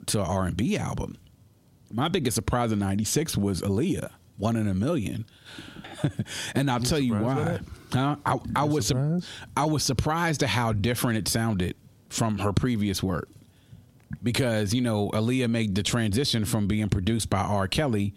to R&B album. My biggest surprise in 96 was Aaliyah, One in a Million. and I'll you tell you why. Huh I, I, you was su- I was surprised at how different it sounded from her previous work. Because you know, Aaliyah made the transition from being produced by R. Kelly